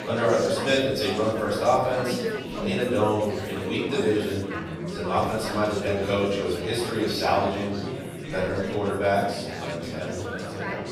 under Arthur Smith, it's a run first offense. They play in a dome. They're in a weak division. It's an offensive minded head coach who has a history of salvaging veteran quarterbacks. Ryan Tannehill comes to mind.